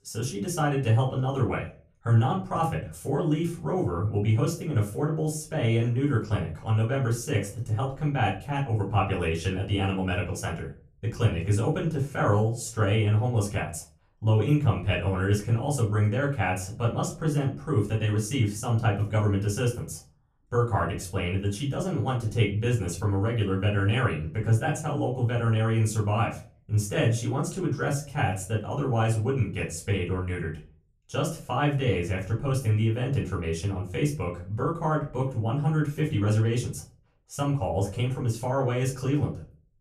so she decided to help another way. Her nonprofit, Four Leaf Rover, will be hosting an affordable spay and neuter clinic on November 6th to help combat cat overpopulation at the Animal Medical Centre. The clinic is open to feral, stray, and homeless cats. Low income pet owners can also bring their cats, but must present proof that they receive some type of government assistance. Burkhart explained that she doesn't want to take business from a regular veterinarian because that's how local veterinarians survive. Instead, she wants to address cats that otherwise wouldn't get spayed or neutered. Just five days after posting the event information on Facebook, Burkhart booked 150 reservations. Some calls came from as far away as Cleveland.